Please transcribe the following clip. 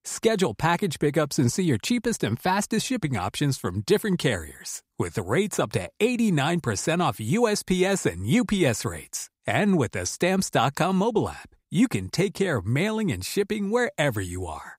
Schedule package pickups and see your cheapest and fastest shipping options from different carriers. With rates up to 89% off USPS and UPS rates. And with the Stamps.com mobile app, you can take care of mailing and shipping wherever you are.